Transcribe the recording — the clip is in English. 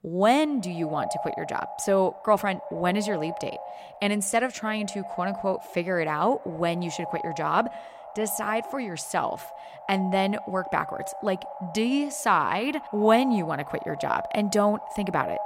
when do you want to quit your job? So, girlfriend, when is your leap date? And instead of trying to quote unquote figure it out when you should quit your job, decide for yourself and then work backwards. Like decide when you want to quit your job and don't think about it